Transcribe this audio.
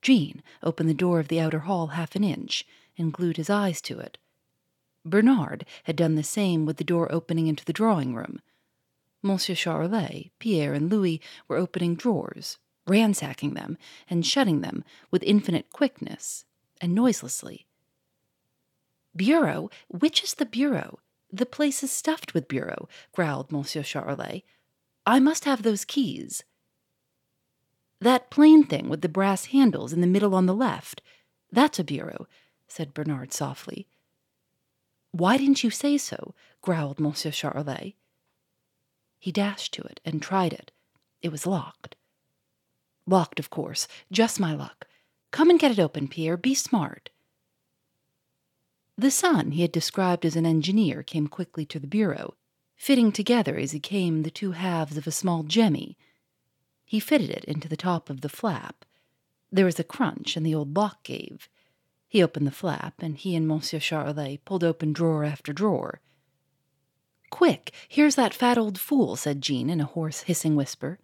Jean opened the door of the outer hall half an inch and glued his eyes to it. Bernard had done the same with the door opening into the drawing room. Monsieur Charolais, Pierre and Louis were opening drawers, ransacking them, and shutting them with infinite quickness and noiselessly. Bureau? Which is the bureau? The place is stuffed with bureau, growled Monsieur Charolais. I must have those keys. That plain thing with the brass handles in the middle on the left, that's a bureau, said Bernard softly. Why didn't you say so, growled Monsieur Charolais? He dashed to it and tried it. It was locked. Locked, of course. Just my luck. Come and get it open, Pierre. Be smart. The son he had described as an engineer came quickly to the bureau, fitting together as he came the two halves of a small jemmy. He fitted it into the top of the flap. There was a crunch, and the old lock gave. He opened the flap, and he and Monsieur Charlet pulled open drawer after drawer. Quick, here's that fat old fool, said Jean in a hoarse hissing whisper.